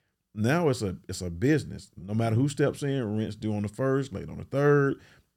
Now it's a it's a business. No matter who steps in, rents due on the first, late on the third.